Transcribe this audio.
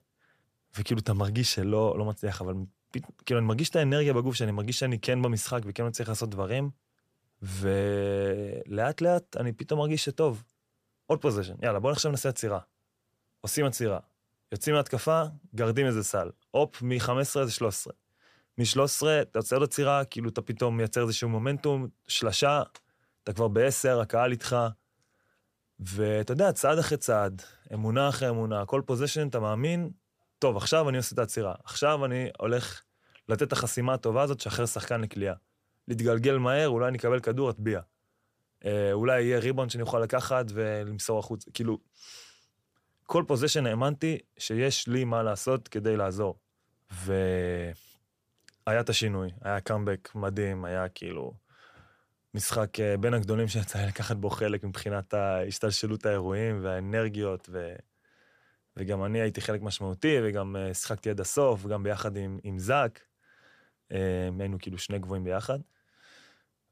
וכאילו, אתה מרגיש שלא לא, לא מצליח, אבל... פ... כאילו, אני מרגיש את האנרגיה בגוף, שאני מרגיש שאני כן במשחק וכן אני צריך לעשות דברים, ולאט לאט אני פתאום מרגיש שטוב, עוד פוזיישן, יאללה, בואו עכשיו נעשה עצירה. עושים עצירה, יוצאים מהתקפה, גרדים איזה סל. הופ, מ-15 זה 13 מ-13 אתה יוצא עוד את עצירה, כאילו אתה פתאום מייצר איזשהו מומנטום, שלשה, אתה כבר בעשר, הקהל איתך, ואתה יודע, צעד אחרי צעד, אמונה אחרי אמונה, כל פוזיישן אתה מאמין, טוב, עכשיו אני עושה את העצירה. עכשיו אני הולך לתת את החסימה הטובה הזאת שחרר שחקן לקליעה. להתגלגל מהר, אולי נקבל כדור אטביע. אה, אולי יהיה ריבון שאני אוכל לקחת ולמסור החוצה. כאילו, כל פוזיישן האמנתי שיש לי מה לעשות כדי לעזור. והיה את השינוי, היה קאמבק מדהים, היה כאילו משחק בין הגדולים שיצא לקחת בו חלק מבחינת ההשתלשלות האירועים והאנרגיות ו... וגם אני הייתי חלק משמעותי, וגם השחקתי עד הסוף, גם ביחד עם, עם זאק. אה, היינו כאילו שני גבוהים ביחד.